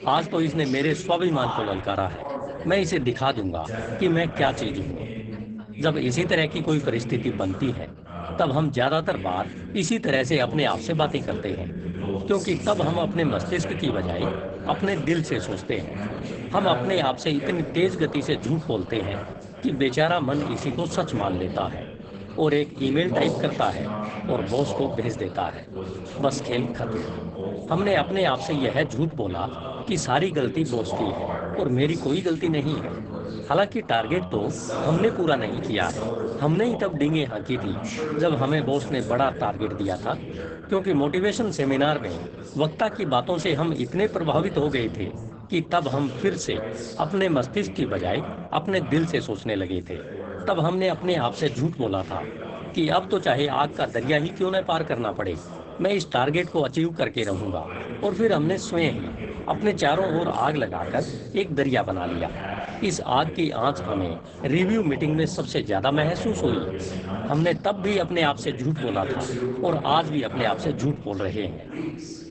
आज तो इसने मेरे स्वाभिमान को ललकारा है मैं इसे दिखा दूंगा कि मैं क्या चीज हूँ जब इसी तरह की कोई परिस्थिति बनती है तब हम ज़्यादातर बार इसी तरह से अपने आप से बातें करते हैं क्योंकि तब हम अपने मस्तिष्क की बजाय अपने दिल से सोचते हैं हम अपने आप से इतनी तेज गति से झूठ बोलते हैं कि बेचारा मन इसी को सच मान लेता है और एक ईमेल टाइप करता है और बॉस को भेज देता है बस खेल खत्म हमने अपने आप से यह झूठ बोला कि सारी गलती बोस की है और मेरी कोई गलती नहीं है हालांकि टारगेट तो हमने पूरा नहीं किया है हमने ही तब डींगे हाँकी थी जब हमें बोस ने बड़ा टारगेट दिया था क्योंकि मोटिवेशन सेमिनार में वक्ता की बातों से हम इतने प्रभावित हो गए थे कि तब हम फिर से अपने मस्तिष्क की बजाय अपने दिल से सोचने लगे थे तब हमने अपने आप से झूठ बोला था कि अब तो चाहे आग का दरिया ही क्यों न पार करना पड़े मैं इस टारगेट को अचीव करके रहूंगा और फिर हमने स्वयं ही अपने चारों ओर आग लगाकर एक दरिया बना लिया इस आग की आंच हमें रिव्यू मीटिंग में सबसे ज्यादा महसूस हुई हमने तब भी अपने आप से झूठ बोला था और आज भी अपने आप से झूठ बोल रहे हैं